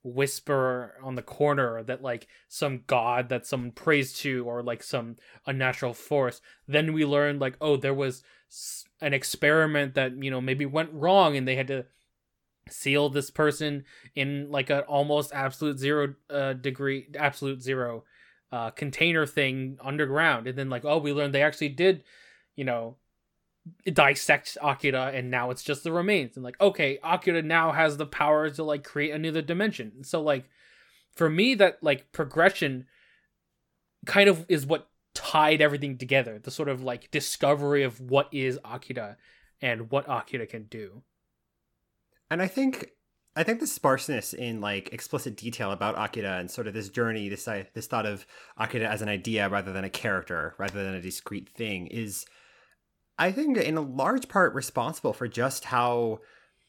whisper on the corner that like some god that someone prays to or like some a natural force then we learn like oh there was an experiment that you know maybe went wrong and they had to seal this person in like an almost absolute zero uh degree absolute zero uh container thing underground and then like oh we learned they actually did you know dissect akira and now it's just the remains and like okay akira now has the power to like create another dimension so like for me that like progression kind of is what tied everything together the sort of like discovery of what is akira and what akira can do and I think, I think the sparseness in like explicit detail about Akira and sort of this journey, this this thought of Akira as an idea rather than a character, rather than a discrete thing, is, I think, in a large part responsible for just how,